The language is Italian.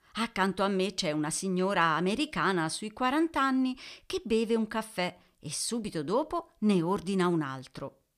Accanto a me c'è una signora americana sui 40 anni che beve un caffè e subito dopo ne ordina un altro.